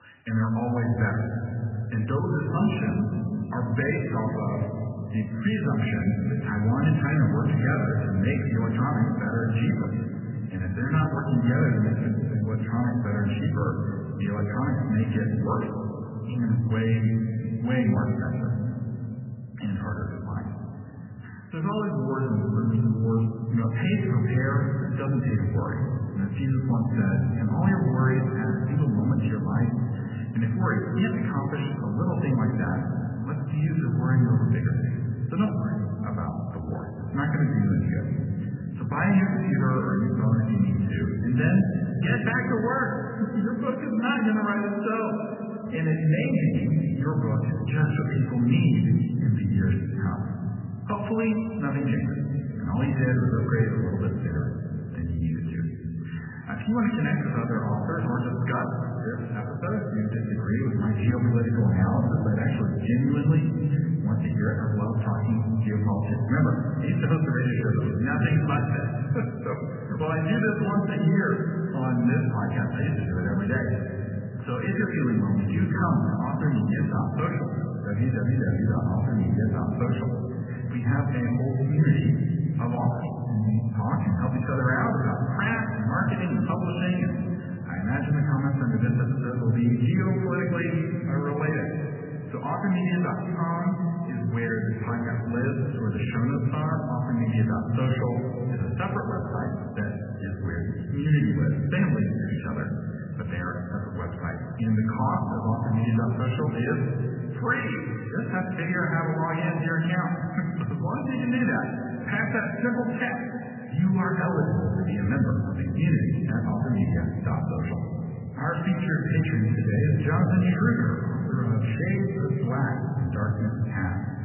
and they're always better. And those assumptions are based off of the presumption that Taiwan and China work together to make the electronics better and cheaper. And if they're not working together to make the electronics better and cheaper, the electronics may get worse and way, way more expensive and harder to find. There's always wars and rumors of wars. You know, it pays to prepare, but it doesn't pay to worry. And you know, as Jesus once said, can all your worries add a single moment to your life? And if worry can't accomplish a little thing like that, what's the use of worrying over bigger things? So don't worry about the war, it's not going to do you any good. So, buy a new computer or a new phone if you need to, and then get back to work. your book is not going to write itself. And it may be that your book is just what people need in the years to come. Hopefully, nothing changes. And all you did was upgrade a little bit sooner than you needed to. If you want to connect with other authors or discuss this episode, if you disagree with my geopolitical analysis, I'd actually genuinely want to hear it. I love talking geopolitics. Remember, I used to host a radio show that was nothing but this. So, while well, I do this once a year on this podcast, I used to do it every day. So, if you're feeling lonely, do come to authormedia.social. That's www.authormedia.social. We have a whole community of authors and we talk and help each other out about craft and marketing and publishing and i imagine the comments under this episode will be geopolitically related so authormedia.com is where this podcast lives it's where the show notes are authormedia.social is a separate website that is where the community lives they have links to each other but they are separate websites and the cost of authormedia.social is Free. You just have to figure out how to log in to your account. so, as long as you can do that, pass that simple test, you are eligible to be a member of the community at AuthorMedia.social. Our featured patron today is Jonathan Schruger, author of Shades of Black and Darkness Cast.